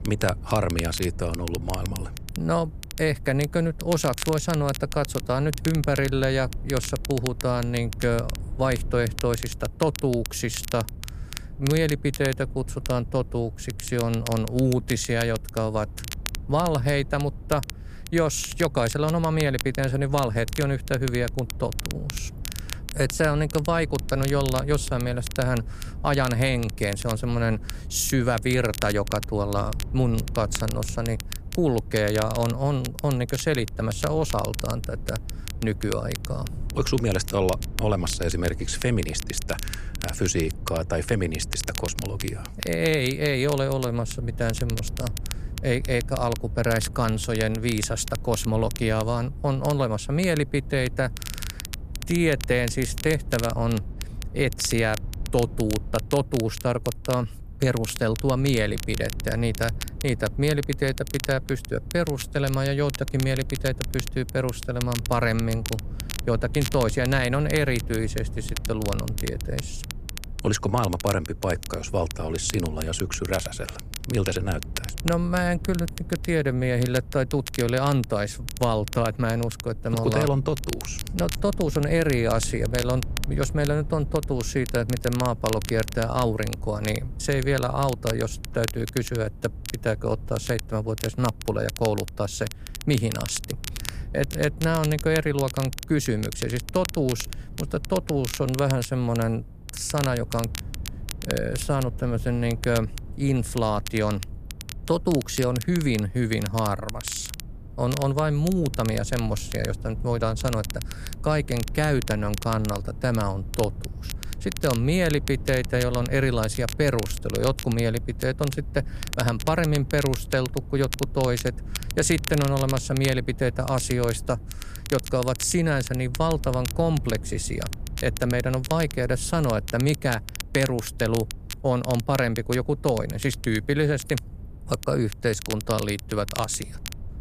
Mitä harmia siitä on ollut maailmalle? No ehkä niin nyt osaksi voi sanoa, että katsotaan nyt ympärille, ja jossa puhutaan niin vaihtoehtoisista totuuksista. Mielipiteitä kutsutaan totuuksiksi, on, on uutisia, jotka ovat valheita, mutta jos jokaisella on oma mielipiteensä, niin valheetkin on yhtä hyviä kuin totuus. Et se on niin vaikuttanut jolla, jossain mielessä tähän ajan henkeen. Se on semmoinen syvä virta, joka tuolla mun katsannossani kulkee ja on, on, on niin selittämässä osaltaan tätä nykyaikaa. Voiko sun mielestä olla olemassa esimerkiksi feminististä fysiikkaa tai feminististä kosmologiaa? Ei ei ole olemassa mitään semmoista ei, eikä alkuperäiskansojen viisasta kosmologiaa, vaan on, on olemassa mielipiteitä – tieteen siis tehtävä on etsiä totuutta. Totuus tarkoittaa perusteltua mielipidettä ja niitä, niitä mielipiteitä pitää pystyä perustelemaan ja joitakin mielipiteitä pystyy perustelemaan paremmin kuin joitakin toisia. Näin on erityisesti sitten luonnontieteissä. Olisiko maailma parempi paikka, jos valta olisi sinulla ja syksy räsäsellä? Miltä se näyttäisi? No mä en kyllä nyt tiedä tiedemiehille tai tutkijoille antaisi valtaa, että mä en usko, että me mutta kun ollaan... teillä on totuus. No totuus on eri asia. Meillä on, jos meillä nyt on totuus siitä, että miten maapallo kiertää aurinkoa, niin se ei vielä auta, jos täytyy kysyä, että pitääkö ottaa seitsemänvuotias nappula ja kouluttaa se mihin asti. Et, et nämä on niin eri luokan kysymyksiä. Siis totuus, mutta totuus on vähän semmoinen sana, joka on saanut tämmöisen niin inflaation totuuksi on hyvin, hyvin harvassa. On, on vain muutamia semmoisia, joista nyt voidaan sanoa, että kaiken käytännön kannalta tämä on totuus. Sitten on mielipiteitä, joilla on erilaisia perusteluja. Jotkut mielipiteet on sitten vähän paremmin perusteltu kuin jotkut toiset. Ja sitten on olemassa mielipiteitä asioista, jotka ovat sinänsä niin valtavan kompleksisia, että meidän on vaikea edes sanoa, että mikä perustelu – on, on parempi kuin joku toinen. Siis tyypillisesti vaikka yhteiskuntaan liittyvät asiat.